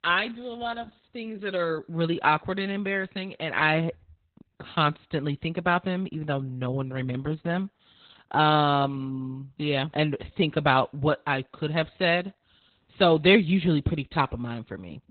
I do a lot of things that are really awkward and embarrassing and I constantly think about them even though no one remembers them. Um, yeah. And think about what I could have said. So they're usually pretty top of mind for me.